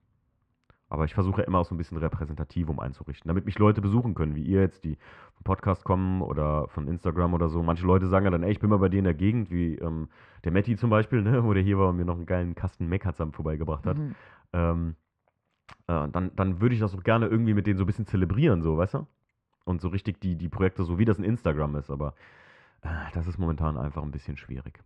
Aber ich versuche ja immer auch so ein bisschen repräsentativ um einzurichten, damit mich Leute besuchen können, wie ihr jetzt, die vom Podcast kommen oder von Instagram oder so. Manche Leute sagen ja dann, ey, ich bin mal bei dir in der Gegend, wie ähm, der Matti zum Beispiel, ne, wo der hier war und mir noch einen geilen Kasten meckert vorbeigebracht hat. Mhm. Ähm, äh, dann dann würde ich das auch gerne irgendwie mit denen so ein bisschen zelebrieren, so, weißt du? Und so richtig die, die Projekte, so wie das in Instagram ist, aber äh, das ist momentan einfach ein bisschen schwierig.